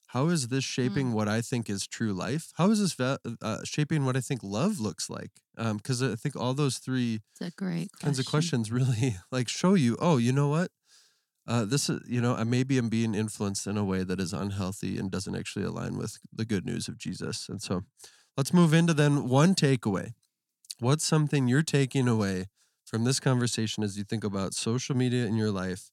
How is this shaping mm-hmm. what I think is true life? How is this va- uh, shaping what I think love looks like? Because um, I think all those three a great kinds question. of questions really like show you. Oh, you know what? Uh, this is, you know, I maybe I'm being influenced in a way that is unhealthy and doesn't actually align with the good news of Jesus. And so let's move into then one takeaway. What's something you're taking away from this conversation as you think about social media in your life